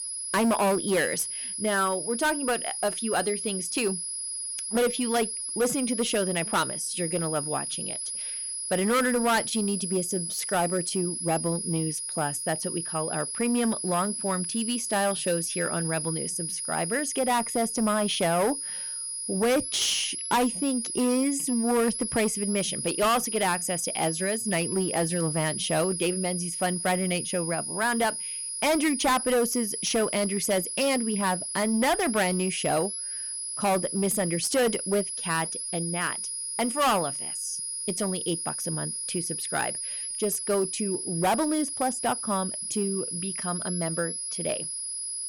I'm all ears. Now, we're talking about a few other things too, but if you like listening to the show, then I promise you're going to love watching it. But in order to watch, you need to be a subscriber to Rebel News Plus. That's what we call our premium long form TV style shows here on Rebel News. Subscribers get access to my show, which I think is worth the price of admission. But you also get access to Ezra's nightly Ezra Levant show, David Menzies' fun Friday night show, Rebel Roundup, Andrew Chapados' show, Andrew says. And we have another brand new show called Misunderstood with Kat and Nat. And for all of this, it's only 8 bucks a month to subscribe. Just go to rebelnewsplus.com to become a member today.